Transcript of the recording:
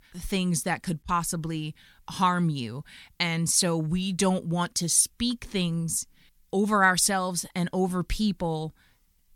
things that could possibly harm you. And so we don't want to speak things over ourselves and over people